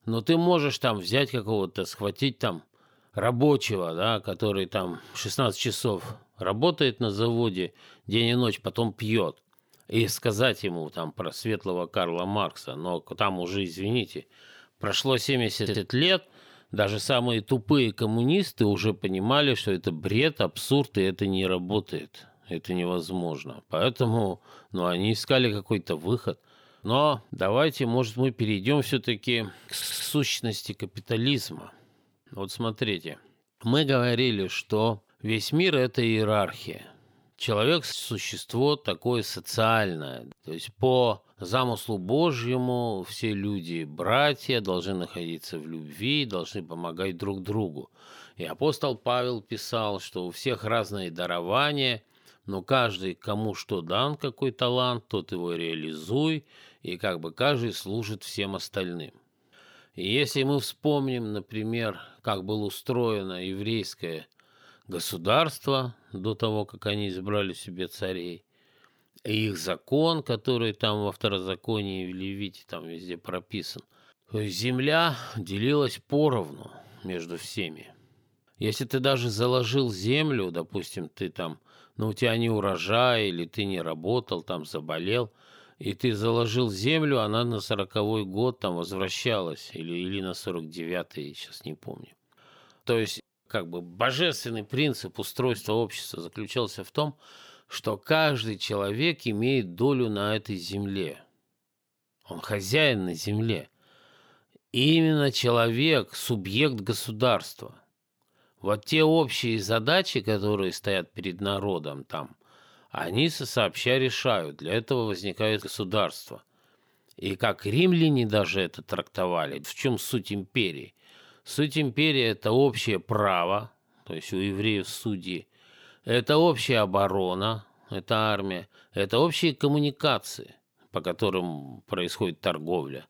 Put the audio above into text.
Но ты можешь там взять какого-то, схватить там рабочего, да, который там 16 часов работает на заводе день и ночь, потом пьет. И сказать ему там про светлого Карла Маркса, но там уже, извините, прошло 70 лет, даже самые тупые коммунисты уже понимали, что это бред, абсурд, и это не работает, это невозможно. Поэтому ну, они искали какой-то выход. Но давайте, может, мы перейдем все-таки к сущности капитализма. Вот смотрите, мы говорили, что весь мир ⁇ это иерархия. Человек-существо такое социальное. То есть по замыслу Божьему все люди, братья, должны находиться в любви, должны помогать друг другу. И апостол Павел писал, что у всех разные дарования, но каждый, кому что дан, какой талант, тот его реализуй, и как бы каждый служит всем остальным. И если мы вспомним, например, как было устроено еврейское государство до того, как они избрали себе царей, и их закон, который там во второзаконии в Левите там везде прописан, то земля делилась поровну между всеми. Если ты даже заложил землю, допустим, ты там, ну, у тебя не урожай, или ты не работал, там, заболел – и ты заложил землю, она на сороковой год там возвращалась, или, или на 49-й, сейчас не помню. То есть, как бы божественный принцип устройства общества заключался в том, что каждый человек имеет долю на этой земле. Он хозяин на земле. И именно человек – субъект государства. Вот те общие задачи, которые стоят перед народом там, они сообща решают. Для этого возникает государство. И как римляне даже это трактовали. В чем суть империи? Суть империи – это общее право, то есть у евреев судьи. Это общая оборона, это армия, это общие коммуникации, по которым происходит торговля